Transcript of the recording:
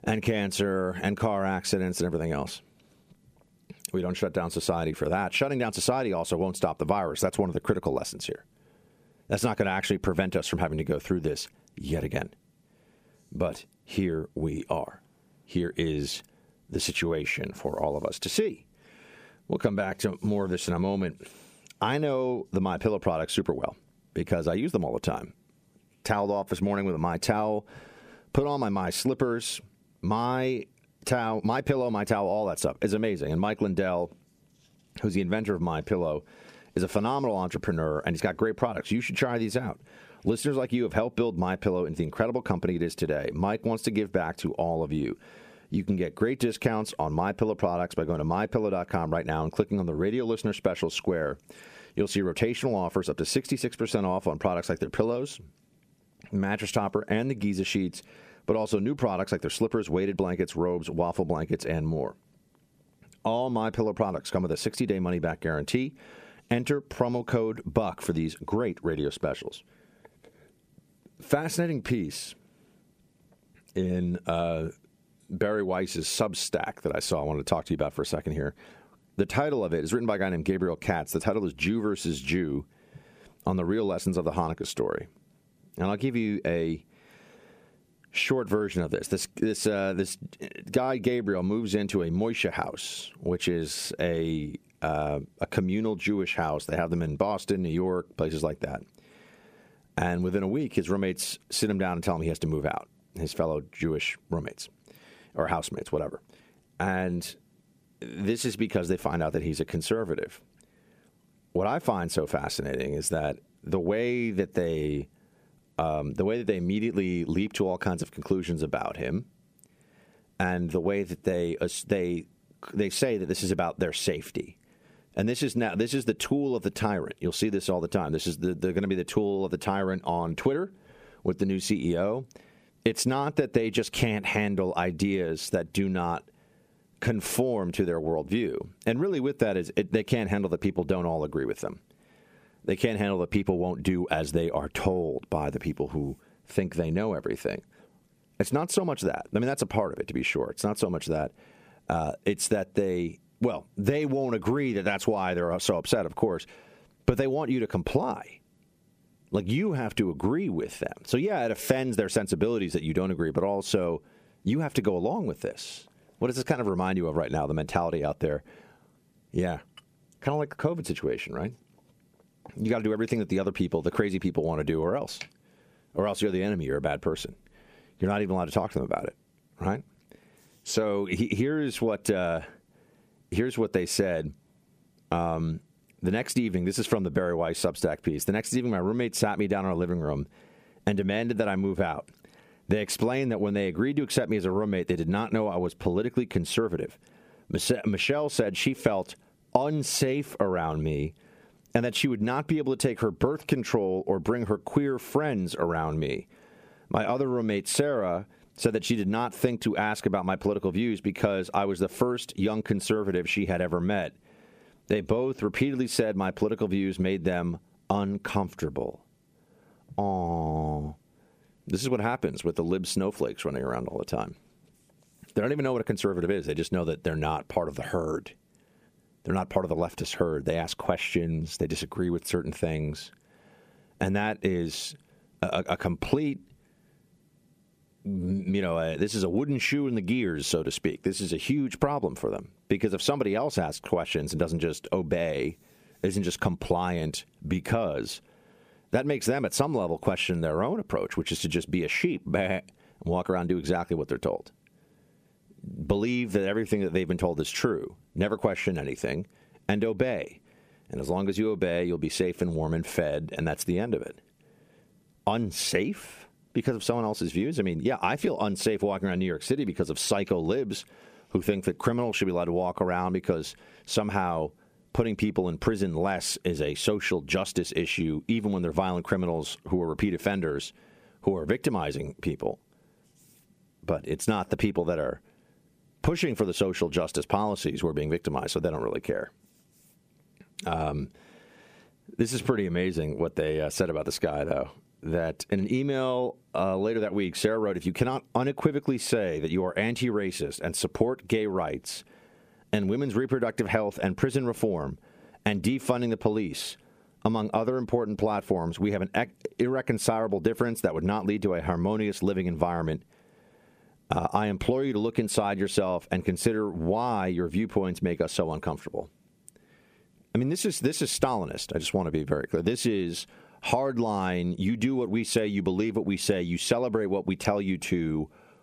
and cancer and car accidents and everything else. We don't shut down society for that. Shutting down society also won't stop the virus. That's one of the critical lessons here. That's not going to actually prevent us from having to go through this yet again. But here we are. Here is the situation for all of us to see. We'll come back to more of this in a moment. I know the My Pillow products super well because I use them all the time. Toweled off this morning with a My Towel, put on my MySlippers, My Slippers, my. My Pillow, My Towel, all that stuff is amazing. And Mike Lindell, who's the inventor of My Pillow, is a phenomenal entrepreneur and he's got great products. You should try these out. Listeners like you have helped build My Pillow into the incredible company it is today. Mike wants to give back to all of you. You can get great discounts on My Pillow products by going to mypillow.com right now and clicking on the radio listener special square. You'll see rotational offers up to 66% off on products like their pillows, mattress topper, and the Giza sheets. But also new products like their slippers, weighted blankets, robes, waffle blankets, and more. All my pillow products come with a 60 day money back guarantee. Enter promo code BUCK for these great radio specials. Fascinating piece in uh, Barry Weiss's Substack that I saw I wanted to talk to you about for a second here. The title of it is written by a guy named Gabriel Katz. The title is Jew versus Jew on the real lessons of the Hanukkah story. And I'll give you a short version of this this this uh, this guy Gabriel moves into a Moisha house which is a uh, a communal Jewish house they have them in Boston New York places like that and within a week his roommates sit him down and tell him he has to move out his fellow Jewish roommates or housemates whatever and this is because they find out that he's a conservative what I find so fascinating is that the way that they um, the way that they immediately leap to all kinds of conclusions about him, and the way that they they they say that this is about their safety, and this is now this is the tool of the tyrant. You'll see this all the time. This is the, they're going to be the tool of the tyrant on Twitter with the new CEO. It's not that they just can't handle ideas that do not conform to their worldview, and really with that is it, they can't handle that people don't all agree with them. They can't handle that people won't do as they are told by the people who think they know everything. It's not so much that. I mean, that's a part of it, to be sure. It's not so much that. Uh, it's that they, well, they won't agree that that's why they're all so upset, of course, but they want you to comply. Like, you have to agree with them. So, yeah, it offends their sensibilities that you don't agree, but also you have to go along with this. What does this kind of remind you of right now? The mentality out there. Yeah. Kind of like a COVID situation, right? You got to do everything that the other people, the crazy people, want to do, or else, or else you're the enemy. You're a bad person. You're not even allowed to talk to them about it, right? So he, here is what uh, here's what they said. Um, The next evening, this is from the Barry Weiss Substack piece. The next evening, my roommate sat me down in our living room and demanded that I move out. They explained that when they agreed to accept me as a roommate, they did not know I was politically conservative. Michelle said she felt unsafe around me and that she would not be able to take her birth control or bring her queer friends around me my other roommate sarah said that she did not think to ask about my political views because i was the first young conservative she had ever met they both repeatedly said my political views made them uncomfortable oh this is what happens with the lib snowflakes running around all the time they don't even know what a conservative is they just know that they're not part of the herd they're not part of the leftist herd. They ask questions. They disagree with certain things. And that is a, a complete, you know, a, this is a wooden shoe in the gears, so to speak. This is a huge problem for them because if somebody else asks questions and doesn't just obey, isn't just compliant because that makes them at some level question their own approach, which is to just be a sheep, bah, and walk around, and do exactly what they're told, believe that everything that they've been told is true. Never question anything and obey. And as long as you obey, you'll be safe and warm and fed, and that's the end of it. Unsafe because of someone else's views? I mean, yeah, I feel unsafe walking around New York City because of psycho libs who think that criminals should be allowed to walk around because somehow putting people in prison less is a social justice issue, even when they're violent criminals who are repeat offenders who are victimizing people. But it's not the people that are. Pushing for the social justice policies were being victimized, so they don't really care. Um, this is pretty amazing what they uh, said about this guy, though. That in an email uh, later that week, Sarah wrote If you cannot unequivocally say that you are anti racist and support gay rights and women's reproductive health and prison reform and defunding the police, among other important platforms, we have an e- irreconcilable difference that would not lead to a harmonious living environment. Uh, I implore you to look inside yourself and consider why your viewpoints make us so uncomfortable. I mean, this is this is Stalinist. I just want to be very clear. This is hard line. You do what we say. You believe what we say. You celebrate what we tell you to,